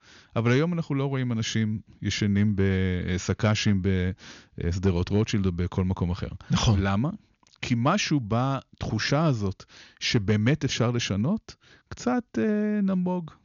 אבל היום אנחנו לא רואים אנשים ישנים בסקשים בשדרות רוטשילד או בכל מקום אחר. נכון. למה? כי משהו בתחושה הזאת שבאמת אפשר לשנות, קצת אה, נמוג,